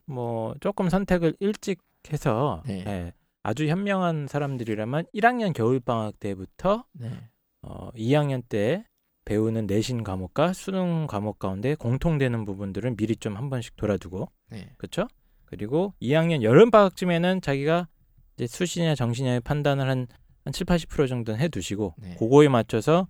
뭐 조금 선택을 일찍 해서 네. 네. 아주 현명한 사람들이라면 1학년 겨울 방학 때부터 네. 어 이학년 때 배우는 내신 과목과 수능 과목 가운데 공통되는 부분들은 미리 좀한 번씩 돌아두고 네. 그렇죠. 그리고 2학년 여름 방학쯤에는 자기가 이제 수시냐나정신의 판단을 한한 칠팔십 프로 정도는 해두시고 고거에 네. 맞춰서